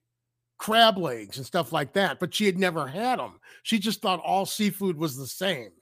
crab legs and stuff like that. But she had never had them. She just thought all seafood was the same.